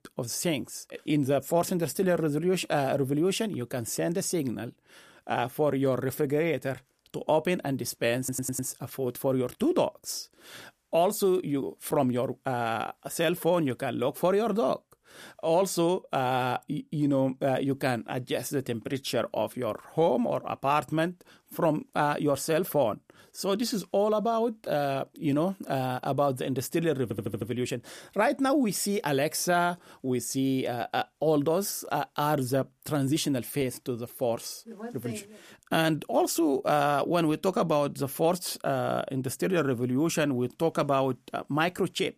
of things in the fourth interstellar revolution, uh, revolution you can send a signal uh, for your refrigerator to open and dispense a food for your two dogs also you from your uh, cell phone you can look for your dog also, uh, you know, uh, you can adjust the temperature of your home or apartment from uh, your cell phone. So this is all about, uh, you know, uh, about the industrial revolution. Right now, we see Alexa. We see uh, uh, all those uh, are the transitional phase to the fourth what revolution. Thing? And also, uh, when we talk about the fourth uh, industrial revolution, we talk about uh,